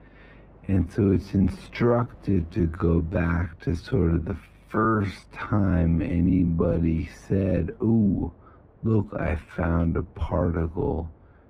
And so it's instructive to go back to sort of the first time anybody said, Oh, look, I found a particle.